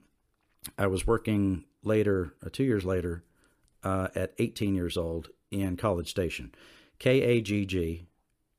I was working later, uh, two years later, uh, at 18 years old in College Station, KAGG,